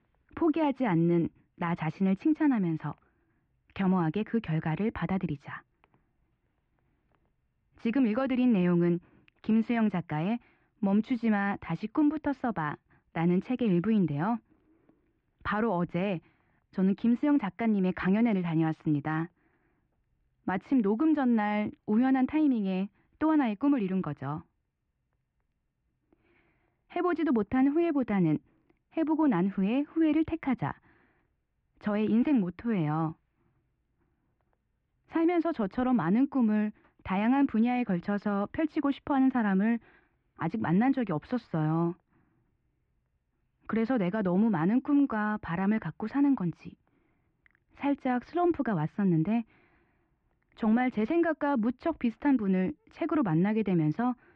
포기하지 않는 나 자신을 칭찬하면서 겸허하게 그 결과를 받아들이자. 지금 읽어드린 내용은 김수영 작가의 멈추지 마 다시 꿈부터 써봐 라는 책의 일부인데요. 바로 어제 저는 김수영 작가님의 강연회를 다녀왔습니다. 마침 녹음 전날 우연한 타이밍에 또 하나의 꿈을 이룬 거죠. 해보지도 못한 후회보다는 해보고 난 후에 후회를 택하자. 저의 인생 모토예요. 살면서 저처럼 많은 꿈을 다양한 분야에 걸쳐서 펼치고 싶어하는 사람을 아직 만난 적이 없었어요. 그래서 내가 너무 많은 꿈과 바람을 갖고 사는 건지. 살짝 슬럼프가 왔었는데 정말 제 생각과 무척 비슷한 분을 책으로 만나게 되면서